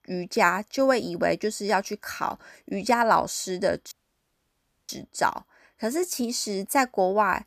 瑜伽，就会以为就是要去考瑜伽老师的执照。可是其实，在国外